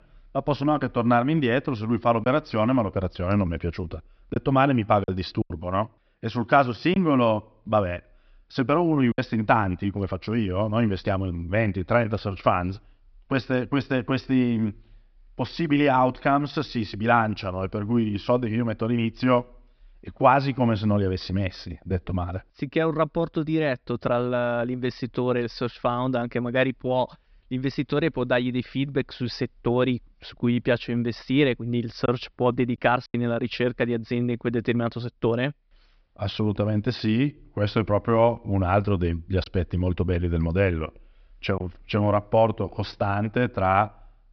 ma possono anche tornarmi indietro se lui fa l'operazione ma l'operazione non mi è piaciuta. Detto male, mi paga il disturbo, no? E sul caso singolo, vabbè. Se però uno investe in tanti, come faccio io, noi investiamo in 20, 30 search funds, queste, queste, questi possibili outcomes si, si bilanciano e per cui i soldi che io metto all'inizio... È quasi come se non li avessi messi, detto male. Sì, che è un rapporto diretto tra l'investitore e il Search Found, anche magari può l'investitore può dargli dei feedback sui settori su cui gli piace investire, quindi il Search può dedicarsi nella ricerca di aziende in quel determinato settore? Assolutamente sì, questo è proprio un altro degli aspetti molto belli del modello. C'è un, c'è un rapporto costante tra